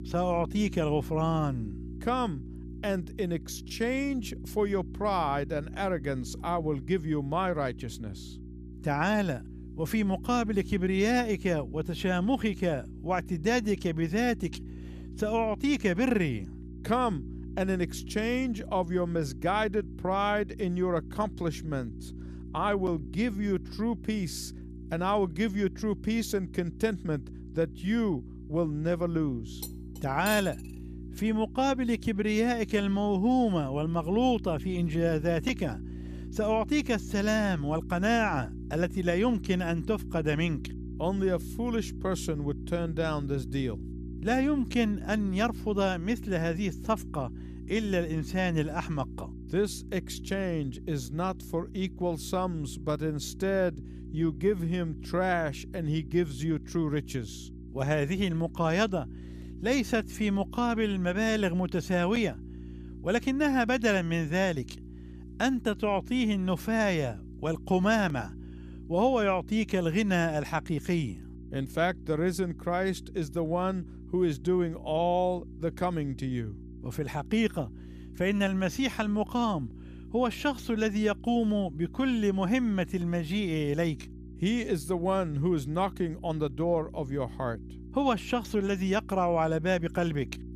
سأعطيك الغفران. Come and in exchange for your pride and arrogance I will give you my righteousness. تعالى وفي مقابل كبريائك وتشامخك واعتدادك بذاتك سأعطيك بري. Come And in exchange of your misguided pride in your accomplishment I will give you true peace and I will give you true peace and contentment that you will never lose Ta'ala fi muqabil kibriyatik al-mawhooma wal-maghluta fi injazatik sa'a'teek as-salam wal-qana'a allati la yumkin Only a foolish person would turn down this deal لا يمكن أن يرفض مثل هذه الصفقة إلا الإنسان الأحمق. وهذه المقايضة ليست في مقابل مبالغ متساوية، ولكنها بدلا من ذلك أنت تعطيه النفاية والقمامة وهو يعطيك الغنى الحقيقي. In fact, the risen Christ is the one who is doing all the coming to you. وفي الحقيقة, فإن المسيح المقام هو الشخص الذي يقوم بكل مهمة المجيء إليك. He is the one who is knocking on the door of your heart. هو الشخص الذي يقرع على باب قلبك.